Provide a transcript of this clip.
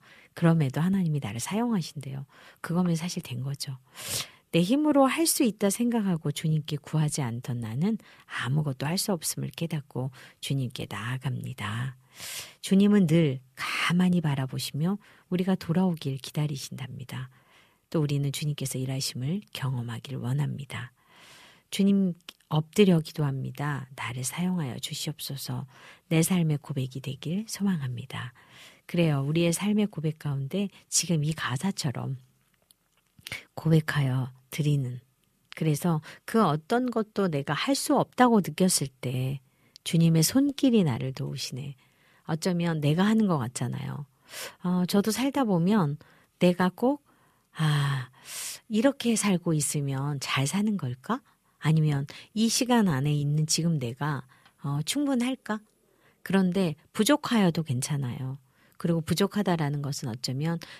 그럼에도 하나님이 나를 사용하신대요. 그거면 사실 된 거죠. 내 힘으로 할수 있다 생각하고 주님께 구하지 않던 나는 아무것도 할수 없음을 깨닫고 주님께 나아갑니다. 주님은 늘 가만히 바라보시며 우리가 돌아오길 기다리신답니다. 또 우리는 주님께서 일하심을 경험하길 원합니다. 주님 엎드려 기도합니다. 나를 사용하여 주시옵소서 내 삶의 고백이 되길 소망합니다. 그래요 우리의 삶의 고백 가운데 지금 이 가사처럼 고백하여 드리는. 그래서 그 어떤 것도 내가 할수 없다고 느꼈을 때 주님의 손길이 나를 도우시네. 어쩌면 내가 하는 것 같잖아요. 어, 저도 살다 보면 내가 꼭, 아, 이렇게 살고 있으면 잘 사는 걸까? 아니면 이 시간 안에 있는 지금 내가 어, 충분할까? 그런데 부족하여도 괜찮아요. 그리고 부족하다라는 것은 어쩌면